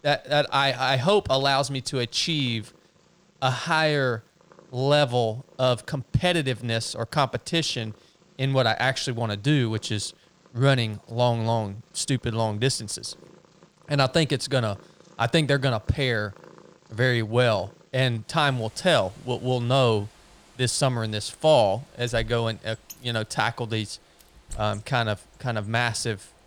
that, that I, I hope allows me to achieve a higher level of competitiveness or competition in what I actually want to do, which is running long, long, stupid long distances. And I think it's going to, I think they're going to pair very well, and time will tell. What we'll, we'll know this summer and this fall, as I go and uh, you know tackle these um, kind of kind of massive